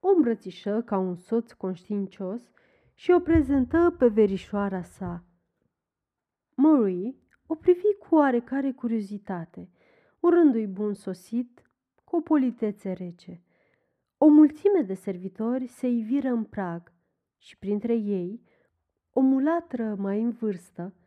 O îmbrățișă ca un soț conștiincios și o prezentă pe verișoara sa. Marie o privi cu oarecare curiozitate, urându-i bun sosit cu o politețe rece, o mulțime de servitori se-i viră în prag, și printre ei, o mulatră mai în vârstă,